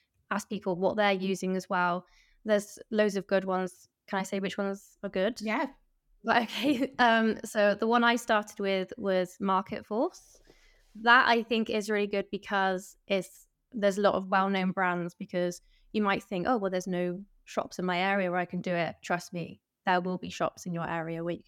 ask people what they're using as well. There's loads of good ones. Can I say which ones are good? Yeah, but okay. Um, so the one I started with was Market Force. That I think is really good because it's there's a lot of well-known brands because you might think, oh well, there's no shops in my area where I can do it. trust me. There will be shops in your area where you